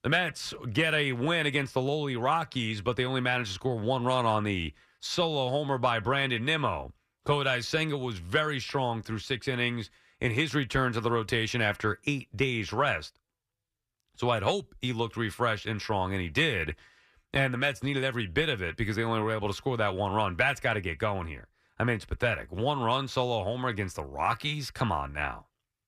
The Mets get a win against the lowly Rockies, but they only managed to score one run on the solo homer by Brandon Nimmo. Kodai Senga was very strong through six innings in his return to the rotation after eight days' rest. So I'd hope he looked refreshed and strong, and he did. And the Mets needed every bit of it because they only were able to score that one run. Bats gotta get going here. I mean it's pathetic. One run solo homer against the Rockies. Come on now.